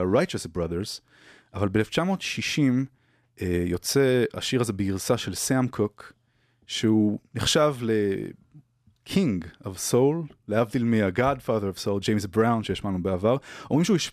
ה-Righteous Brothers, אבל ב-1960 יוצא השיר הזה בגרסה של סאם קוק. שהוא נחשב ל... King of soul, להבדיל מ- Godfather of soul, ג'יימס בראון, שיש בעבר, אומרים שהוא